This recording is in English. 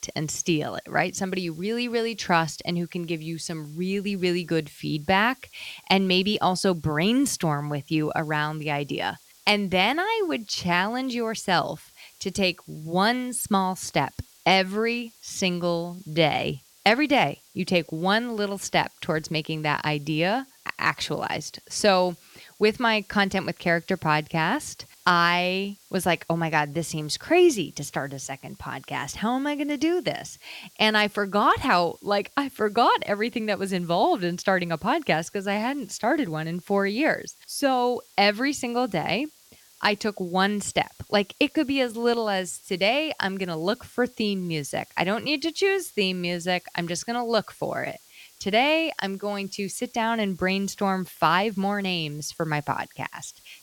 and steal it, right? Somebody you really, really trust and who can give you some really, really good feedback and maybe also brainstorm with you around the idea. And then I would challenge yourself to take one small step every single day. Every day you take one little step towards making that idea actualized. So, with my Content with Character podcast, I was like, oh my God, this seems crazy to start a second podcast. How am I going to do this? And I forgot how, like, I forgot everything that was involved in starting a podcast because I hadn't started one in four years. So, every single day, I took one step. Like it could be as little as today, I'm going to look for theme music. I don't need to choose theme music. I'm just going to look for it. Today, I'm going to sit down and brainstorm five more names for my podcast.